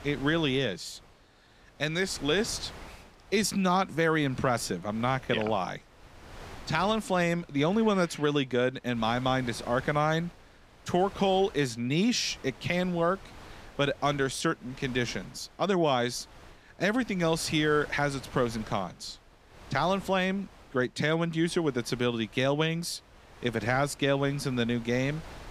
it really is. And this list is not very impressive. I'm not gonna yeah. lie. Talonflame, the only one that's really good in my mind is Arcanine. Torkoal is niche. It can work, but under certain conditions. Otherwise, everything else here has its pros and cons. Talonflame, great tailwind user with its ability Gale Wings. If it has gale wings in the new game,